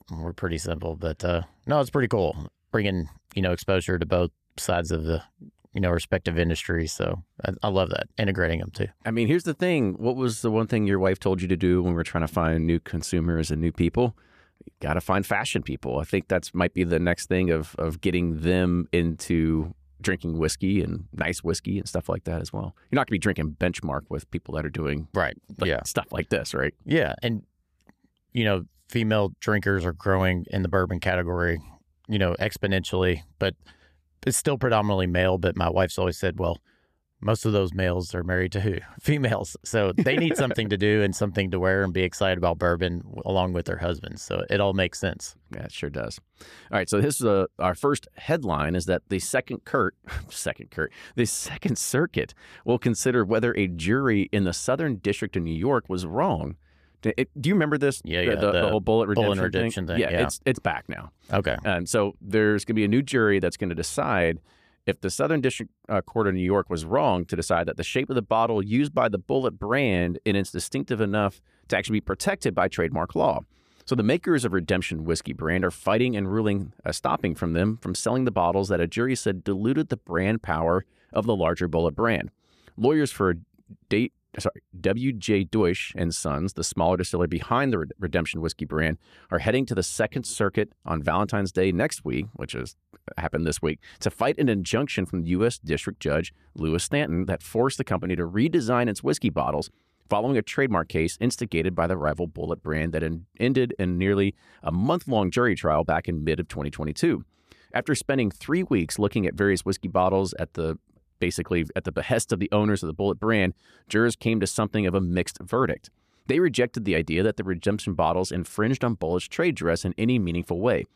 we're pretty simple, but uh, no, it's pretty cool. Bringing you know exposure to both sides of the you know respective industry. so I, I love that integrating them too. I mean, here's the thing: what was the one thing your wife told you to do when we we're trying to find new consumers and new people? You got to find fashion people. I think that's might be the next thing of of getting them into drinking whiskey and nice whiskey and stuff like that as well. You're not gonna be drinking benchmark with people that are doing right like yeah. stuff like this, right? Yeah. And you know, female drinkers are growing in the bourbon category, you know, exponentially, but it's still predominantly male, but my wife's always said, well, most of those males are married to who? Females. So they need something to do and something to wear and be excited about bourbon along with their husbands. So it all makes sense. Yeah, it sure does. All right, so this is a, our first headline, is that the Second Kurt, second Kurt, the second Circuit will consider whether a jury in the Southern District of New York was wrong. Do, it, do you remember this? Yeah, yeah the, the, the whole bullet redemption, bullet redemption thing? thing? Yeah, yeah. It's, it's back now. Okay. And so there's going to be a new jury that's going to decide if the Southern District uh, Court of New York was wrong to decide that the shape of the bottle used by the Bullet brand is distinctive enough to actually be protected by trademark law, so the makers of Redemption Whiskey brand are fighting and ruling a stopping from them from selling the bottles that a jury said diluted the brand power of the larger Bullet brand. Lawyers for Date sorry w.j deutsch and sons the smaller distillery behind the redemption whiskey brand are heading to the second circuit on valentine's day next week which has happened this week to fight an injunction from the u.s district judge lewis stanton that forced the company to redesign its whiskey bottles following a trademark case instigated by the rival bullet brand that ended in nearly a month-long jury trial back in mid of 2022 after spending three weeks looking at various whiskey bottles at the Basically, at the behest of the owners of the Bullet brand, jurors came to something of a mixed verdict. They rejected the idea that the Redemption bottles infringed on Bullet's trade dress in any meaningful way,